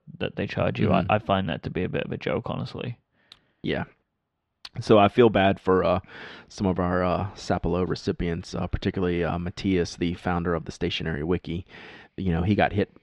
that they charge you. Mm. I, I find that to be a bit of a joke, honestly. Yeah so i feel bad for uh, some of our uh, sapelo recipients uh, particularly uh, matthias the founder of the stationary wiki you know he got hit